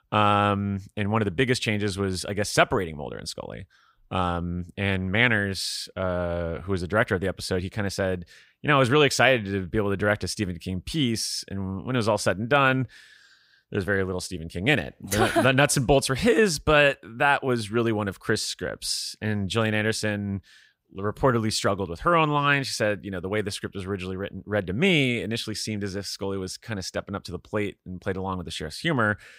Um, and one of the biggest changes was i guess separating mulder and scully um, and manners uh, who was the director of the episode he kind of said you know i was really excited to be able to direct a stephen king piece and when it was all said and done there's very little stephen king in it the, the nuts and bolts were his but that was really one of chris's scripts and Jillian anderson reportedly struggled with her online she said you know the way the script was originally written read to me initially seemed as if scully was kind of stepping up to the plate and played along with the sheriff's humor